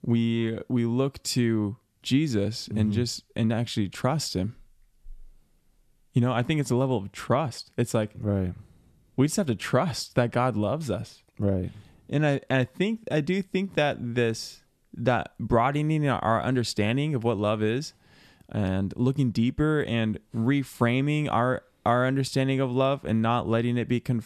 we we look to Jesus mm-hmm. and just and actually trust him. You know, I think it's a level of trust. It's like right. We just have to trust that God loves us, right? And I, I think I do think that this—that broadening our understanding of what love is, and looking deeper and reframing our our understanding of love, and not letting it be